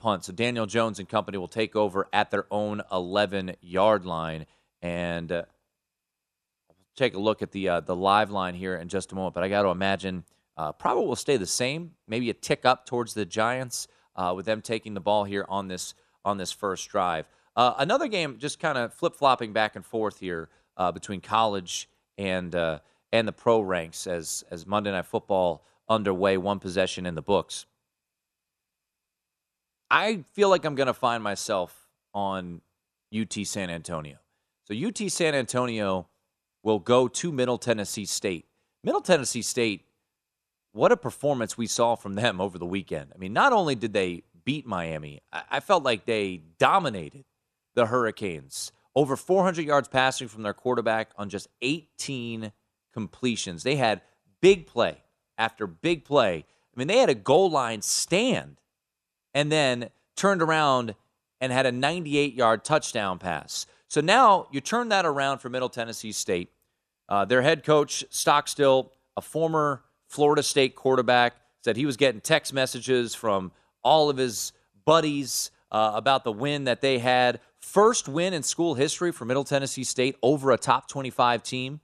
So Daniel Jones and company will take over at their own 11-yard line, and uh, take a look at the uh, the live line here in just a moment. But I got to imagine, uh, probably will stay the same, maybe a tick up towards the Giants uh, with them taking the ball here on this on this first drive. Uh, another game, just kind of flip flopping back and forth here uh, between college and uh, and the pro ranks as as Monday Night Football underway. One possession in the books. I feel like I'm going to find myself on UT San Antonio. So, UT San Antonio will go to Middle Tennessee State. Middle Tennessee State, what a performance we saw from them over the weekend. I mean, not only did they beat Miami, I, I felt like they dominated the Hurricanes. Over 400 yards passing from their quarterback on just 18 completions. They had big play after big play. I mean, they had a goal line stand. And then turned around and had a 98-yard touchdown pass. So now you turn that around for Middle Tennessee State. Uh, their head coach, Stockstill, a former Florida State quarterback, said he was getting text messages from all of his buddies uh, about the win that they had, first win in school history for Middle Tennessee State over a top 25 team